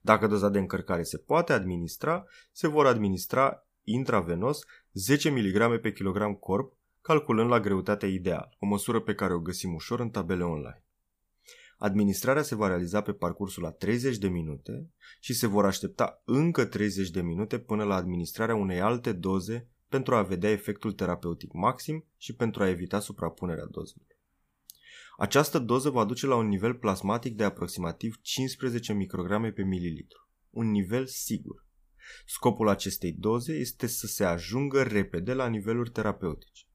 Dacă doza de încărcare se poate administra, se vor administra intravenos 10 mg pe kg corp, calculând la greutatea ideală, o măsură pe care o găsim ușor în tabele online. Administrarea se va realiza pe parcursul a 30 de minute și se vor aștepta încă 30 de minute până la administrarea unei alte doze pentru a vedea efectul terapeutic maxim și pentru a evita suprapunerea dozelor. Această doză va duce la un nivel plasmatic de aproximativ 15 micrograme pe mililitru. Un nivel sigur. Scopul acestei doze este să se ajungă repede la niveluri terapeutice.